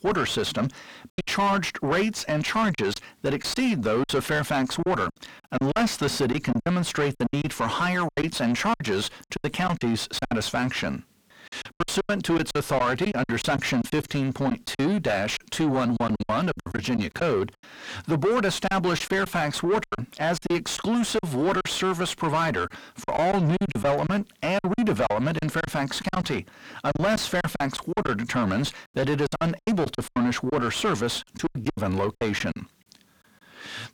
water system be charged rates and charges that exceed those of Fairfax Water, unless the City can demonstrate the need for higher rates and charges to the County's satisfaction. Pursuant to its authority under Section 15.2-2111 of the Virginia Code, the Board established Fairfax Water as the exclusive water service provider for all new development and redevelopment in Fairfax County, unless Fairfax Water determines that it is unable to furnish water service to a given location.